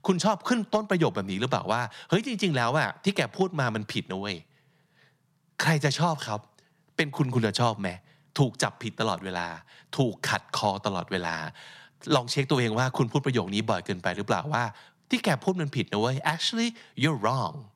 คุณชอบขึ้นต้นประโยคแบบนี้หรือเปล่าว่าเฮ้ยจริงๆแล้วอ่ะที่แกพูดมามันผิดนะเว้ยใครจะชอบครับเป็นคุณคุณจะชอบไหมถูกจับผิดตลอดเวลาถูกขัดคอตลอดเวลาลองเช็คตัวเองว่าคุณพูดประโยคนี้บ่อยเกินไปหรือเปล่าว่าที่แกพูดมันผิดนะเวย้ย Actually you're wrong